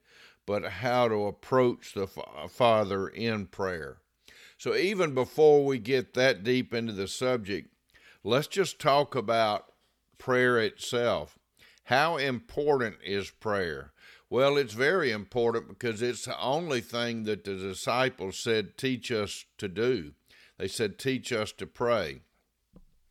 but how to approach the Father in prayer. So, even before we get that deep into the subject, let's just talk about prayer itself. How important is prayer? Well, it's very important because it's the only thing that the disciples said, teach us to do. They said, teach us to pray.